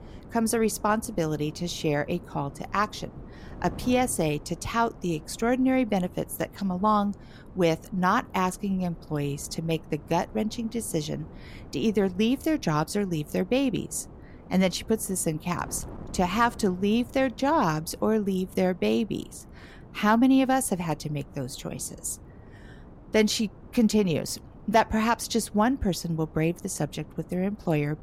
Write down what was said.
comes a responsibility to share a call to action, a PSA to tout the extraordinary benefits that come along with not asking employees to make the gut wrenching decision to either leave their jobs or leave their babies. And then she puts this in caps to have to leave their jobs or leave their babies. How many of us have had to make those choices? Then she continues. That perhaps just one person will brave the subject with their employer,